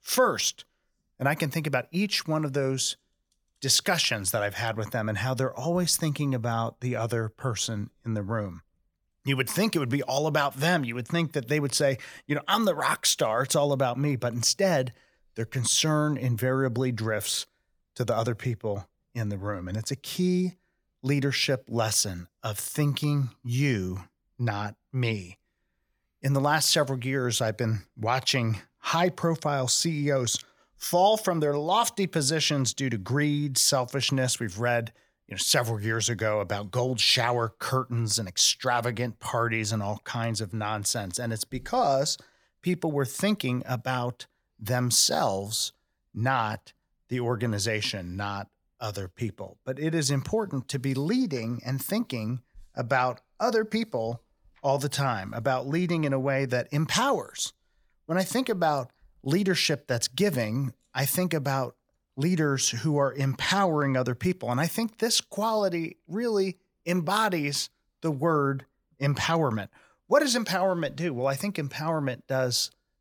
first. And I can think about each one of those discussions that I've had with them and how they're always thinking about the other person in the room. You would think it would be all about them. You would think that they would say, you know, I'm the rock star, it's all about me. But instead, their concern invariably drifts to the other people in the room. And it's a key. Leadership lesson of thinking you, not me. In the last several years, I've been watching high profile CEOs fall from their lofty positions due to greed, selfishness. We've read you know, several years ago about gold shower curtains and extravagant parties and all kinds of nonsense. And it's because people were thinking about themselves, not the organization, not. Other people, but it is important to be leading and thinking about other people all the time, about leading in a way that empowers. When I think about leadership that's giving, I think about leaders who are empowering other people. And I think this quality really embodies the word empowerment. What does empowerment do? Well, I think empowerment does